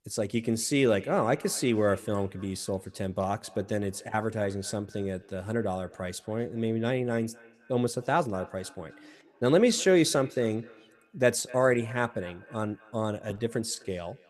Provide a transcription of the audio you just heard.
it's like you can see like oh i can see where a film could be sold for 10 bucks but then it's advertising something at the $100 price point and maybe $99 almost $1000 price point now let me show you something that's already happening on, on a different scale